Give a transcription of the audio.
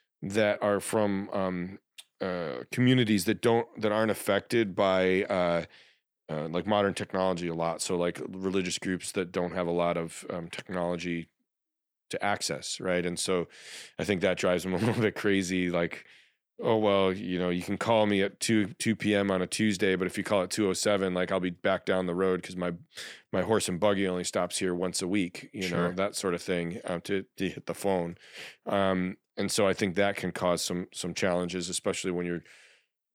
that are from. Um, uh, communities that don't, that aren't affected by, uh, uh, like modern technology a lot. So like religious groups that don't have a lot of um, technology to access. Right. And so I think that drives them a little bit crazy. Like, Oh, well, you know, you can call me at 2, 2 PM on a Tuesday, but if you call at 207, like I'll be back down the road. Cause my, my horse and buggy only stops here once a week, you sure. know, that sort of thing um, to, to hit the phone. Um, and so i think that can cause some some challenges, especially when you're,